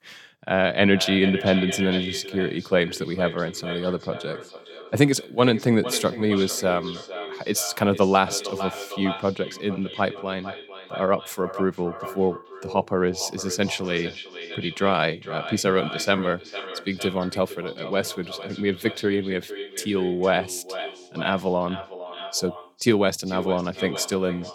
energy independence and energy security claims that we have around some of the other projects. I think it's one thing that struck me was um, it's kind of the last of a few projects in the pipeline. That are up for approval before the hopper is, is essentially pretty dry. Uh, a piece I wrote in December speaking to Von Telford at Westwood. I think we have Victory and we have Teal West and Avalon. So Teal West and Avalon I think still in